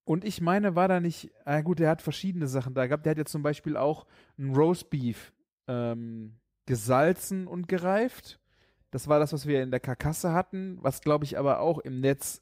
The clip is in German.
Und ich meine, war da nicht, na ah, gut, er hat verschiedene Sachen da gehabt. Der hat ja zum Beispiel auch ein Roast Beef ähm, gesalzen und gereift. Das war das, was wir in der Karkasse hatten, was, glaube ich, aber auch im Netz